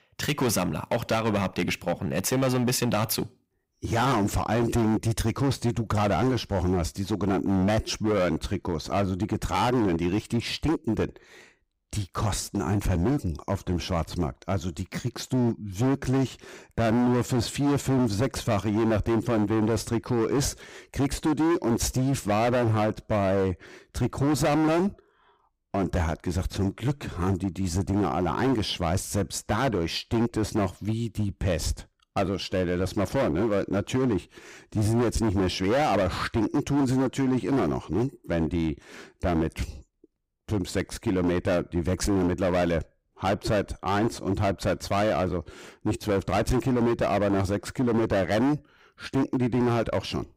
Trikotsammler, auch darüber habt ihr gesprochen. Erzähl mal so ein bisschen dazu. Ja, und vor allen Dingen die Trikots, die du gerade angesprochen hast, die sogenannten Matchburn-Trikots, also die getragenen, die richtig stinkenden, die kosten ein Vermögen auf dem Schwarzmarkt. Also die kriegst du wirklich dann nur fürs vier-, 4-, fünf-, 5-, sechsfache, je nachdem von wem das Trikot ist, kriegst du die. Und Steve war dann halt bei Trikotsammlern und der hat gesagt, zum Glück haben die diese Dinge alle eingeschweißt. Selbst dadurch stinkt es noch wie die Pest. Also stell dir das mal vor, ne? weil natürlich, die sind jetzt nicht mehr schwer, aber stinken tun sie natürlich immer noch, ne? wenn die damit fünf, 5, 6 Kilometer, die wechseln ja mittlerweile Halbzeit 1 und Halbzeit 2, also nicht 12, 13 Kilometer, aber nach 6 Kilometer Rennen stinken die Dinge halt auch schon.